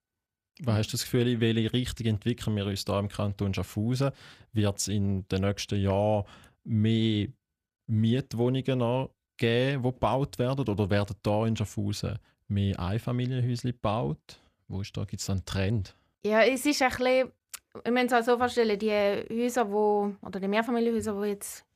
Was hast du das Gefühl, in welche Richtung entwickeln wir uns da im Kanton Schaffhausen? Wird es in den nächsten Jahren mehr Mietwohnungen geben, die gebaut werden oder werden da in Schaffhausen mehr Einfamilienhäuser gebaut? Wo ist das? da einen Trend? Ja, es ist ein bisschen. Ich muss so also vorstellen, die Häuser, wo oder die Mehrfamilienhäuser, die jetzt